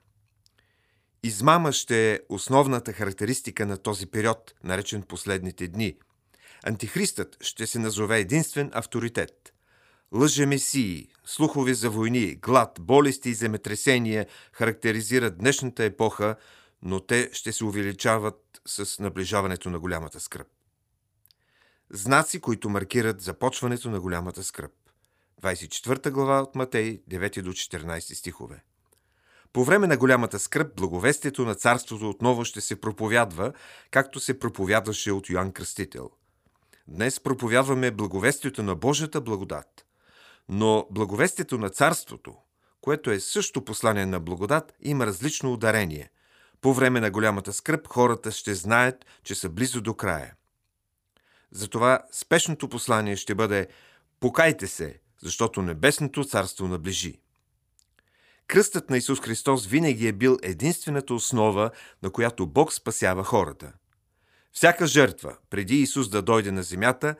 Измама ще е основната характеристика на този период, наречен последните дни. Антихристът ще се назове единствен авторитет. Лъжемесии, месии, слухове за войни, глад, болести и земетресения характеризират днешната епоха, но те ще се увеличават с наближаването на голямата скръп. Знаци, които маркират започването на голямата скръп. 24 глава от Матей, 9 до 14 стихове. По време на голямата скръп, благовестието на царството отново ще се проповядва, както се проповядваше от Йоанн Кръстител. Днес проповядваме благовестието на Божията благодат. Но благовестието на Царството, което е също послание на благодат, има различно ударение. По време на голямата скръп хората ще знаят, че са близо до края. Затова спешното послание ще бъде «Покайте се, защото небесното царство наближи». Кръстът на Исус Христос винаги е бил единствената основа, на която Бог спасява хората. Всяка жертва, преди Исус да дойде на земята,